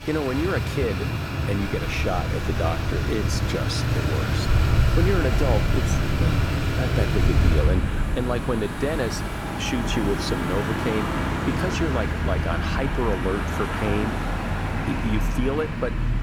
you know when you're a kid and you get a shot at the doctor it's just the worst. When you're an adult it's eh, not that big a deal. And and like when the dentist shoots you with some novocaine because you're like like on hyper alert for pain you feel it but